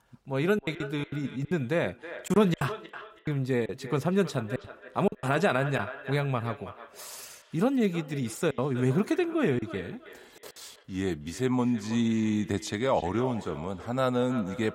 뭐, 이런 얘기들이 있는데, 줄었냐? 지금 이제, 집권 3년차인데, 아무것도 안 하지 않았냐? 공약만 하고. 이런 얘기들이 있어요. 왜 그렇게 된 거예요, 이게? 예. 미세먼지 대책의 어려운 점은 하나는 이게